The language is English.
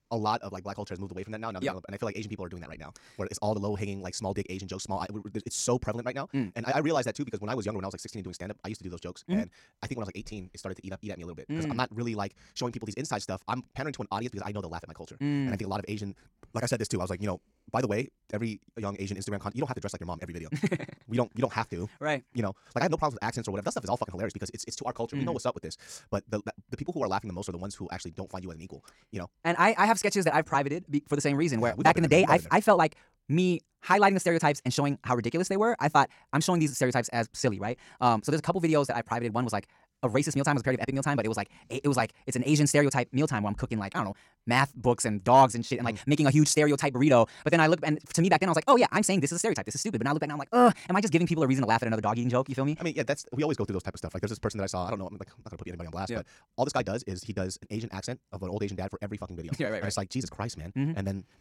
a lot of like black culture has moved away from that now, and, now they're yeah. little, and i feel like asian people are doing that right now where it's all the low hanging like small dick asian jokes small it's so prevalent right now mm. and i, I realize that too because when i was younger when i was like 16 and doing stand up i used to do those jokes mm-hmm. and i think when i was like 18 it started to eat up eat at me a little bit because mm. i'm not really like showing people these inside stuff i'm pandering to an audience because i know they'll laugh at my culture mm. and i think a lot of asian like I said this too. I was like, you know, by the way, every young Asian Instagram content—you don't have to dress like your mom every video. we don't. You don't have to. Right. You know, like I have no problems with accents or whatever. That stuff is all fucking hilarious because it's it's to our culture. Mm-hmm. We know what's up with this, but the, the the people who are laughing the most are the ones who actually don't find you as an equal. You know. And I I have sketches that I've privated be, for the same reason. Yeah, where we've back in there, the man. day, I f- I felt like me highlighting the stereotypes and showing how ridiculous they were i thought i'm showing these stereotypes as silly right um, so there's a couple videos that i've privated one was like a racist mealtime was a parody of epic mealtime but it was like it was like it's an asian stereotype mealtime where i'm cooking like i don't know Math books and dogs and shit, and like mm. making a huge stereotype burrito. But then I look, and to me back then, I was like, oh yeah, I'm saying this is a stereotype. This is stupid. But now I look back now, I'm like, oh, am I just giving people a reason to laugh at another dog eating joke? You feel me? I mean, yeah, that's, we always go through those type of stuff. Like, there's this person that I saw, I don't know, I'm like, I'm not gonna put anybody on blast, yeah. but all this guy does is he does an Asian accent of an old Asian dad for every fucking video. Right, right, yeah, right. And right. it's like, Jesus Christ, man. Mm-hmm. And then,